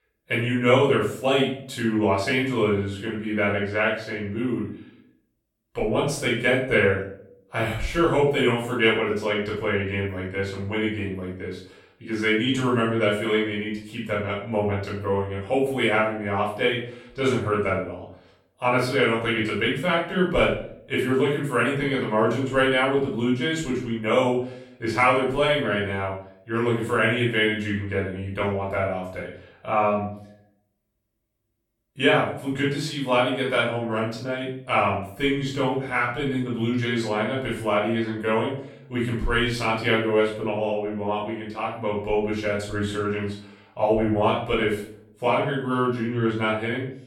and you know their flight to Los Angeles is going to be that exact same mood. But once they get there, I sure hope they don't forget what it's like to play a game like this and win a game like this, because they need to remember that feeling. They need to keep that me- momentum going, and hopefully, having the off day doesn't hurt that at all. Honestly, I don't think it's a big factor, but. If you're looking for anything at the margins right now with the Blue Jays, which we know is how they're playing right now, you're looking for any advantage you can get, and you don't want that off day. Um, yeah, good to see Vladdy get that home run tonight. Um, things don't happen in the Blue Jays lineup if Vladdy isn't going. We can praise Santiago Espinal all we want. We can talk about Bo Bichette's resurgence all we want, but if Vladimir Guerrero Jr. is not hitting